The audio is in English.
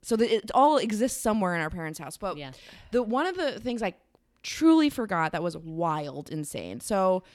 so the, it all exists somewhere in our parents' house. But yes. the one of the things I truly forgot that was wild, insane. So